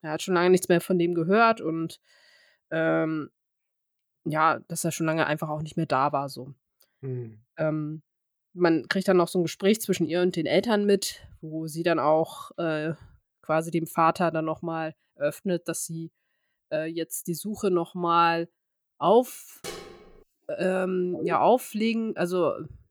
er hat schon lange nichts mehr von dem gehört und ähm, ja dass er schon lange einfach auch nicht mehr da war so hm. ähm, man kriegt dann noch so ein Gespräch zwischen ihr und den Eltern mit wo sie dann auch äh, quasi dem Vater dann noch mal öffnet dass sie äh, jetzt die Suche noch mal auf ähm, ja auflegen also